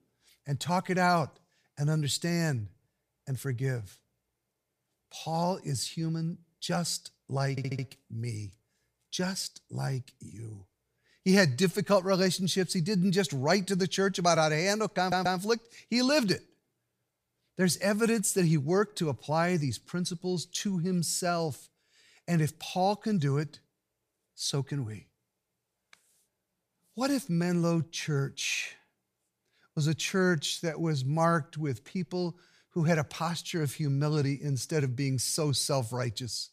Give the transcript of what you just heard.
and talk it out and understand and forgive. Paul is human just like me, just like you. He had difficult relationships. He didn't just write to the church about how to handle conflict, he lived it. There's evidence that he worked to apply these principles to himself and if paul can do it so can we what if menlo church was a church that was marked with people who had a posture of humility instead of being so self-righteous